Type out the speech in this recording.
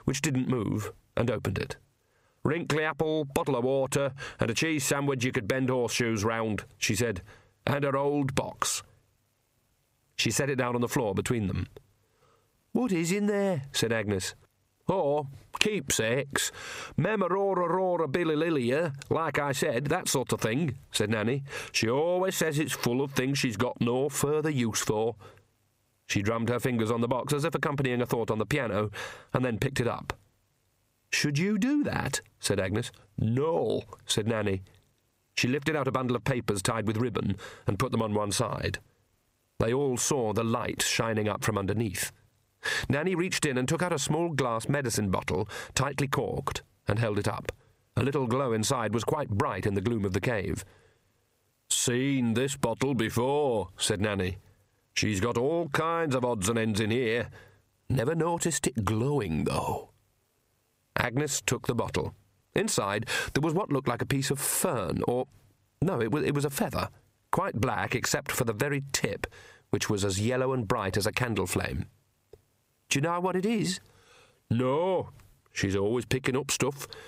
which didn't move, and opened it. Wrinkly apple, bottle of water, and a cheese sandwich you could bend horseshoes round, she said. And her old box. She set it down on the floor between them. What is in there? said Agnes. Oh keepsakes. Memorora rora billy lilia, like I said, that sort of thing, said Nanny. She always says it's full of things she's got no further use for. She drummed her fingers on the box as if accompanying a thought on the piano and then picked it up. "Should you do that?" said Agnes. "No," said Nanny. She lifted out a bundle of papers tied with ribbon and put them on one side. They all saw the light shining up from underneath. Nanny reached in and took out a small glass medicine bottle tightly corked and held it up. A little glow inside was quite bright in the gloom of the cave. "Seen this bottle before?" said Nanny. She's got all kinds of odds and ends in here. Never noticed it glowing though. Agnes took the bottle. Inside there was what looked like a piece of fern, or, no, it was it was a feather, quite black except for the very tip, which was as yellow and bright as a candle flame. Do you know what it is? No. She's always picking up stuff.